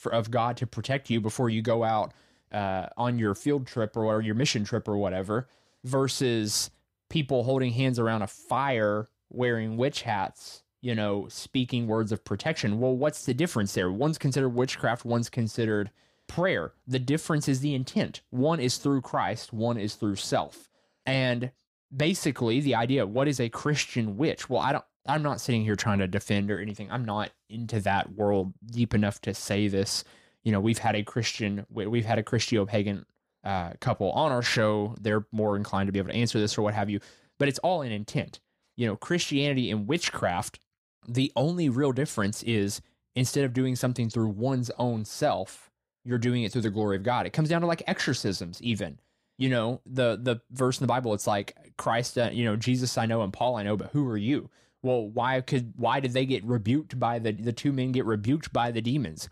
of God to protect you before you go out uh, on your field trip or, or your mission trip or whatever, versus people holding hands around a fire, wearing witch hats, you know, speaking words of protection. Well, what's the difference there? One's considered witchcraft. One's considered prayer. The difference is the intent. One is through Christ. One is through self. And basically, the idea of what is a Christian witch? Well, I don't i'm not sitting here trying to defend or anything i'm not into that world deep enough to say this you know we've had a christian we, we've had a christo pagan uh, couple on our show they're more inclined to be able to answer this or what have you but it's all in intent you know christianity and witchcraft the only real difference is instead of doing something through one's own self you're doing it through the glory of god it comes down to like exorcisms even you know the the verse in the bible it's like christ uh, you know jesus i know and paul i know but who are you well, why could why did they get rebuked by the, the two men get rebuked by the demons?